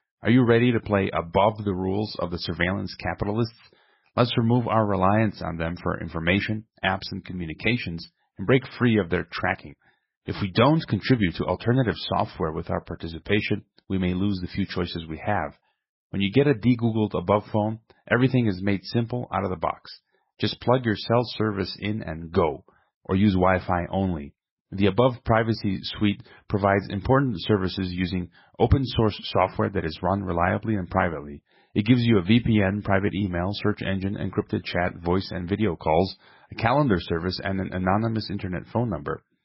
Are you ready to play above the rules of the surveillance capitalists? Let's remove our reliance on them for information, apps, and communications and break free of their tracking if we don't contribute to alternative software with our participation we may lose the few choices we have. when you get a degoogled above phone everything is made simple out of the box just plug your cell service in and go or use wi-fi only the above privacy suite provides important services using open source software that is run reliably and privately it gives you a vpn private email search engine encrypted chat voice and video calls. A calendar service and an anonymous internet phone number.